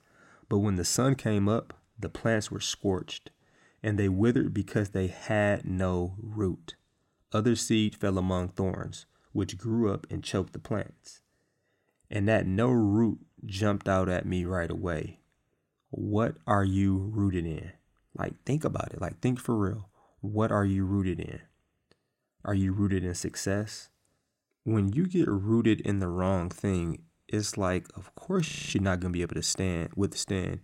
But when the sun came up, the plants were scorched and they withered because they had no root. Other seed fell among thorns, which grew up and choked the plants. And that no root jumped out at me right away. What are you rooted in? Like, think about it. Like, think for real what are you rooted in are you rooted in success when you get rooted in the wrong thing it's like of course you're not going to be able to stand withstand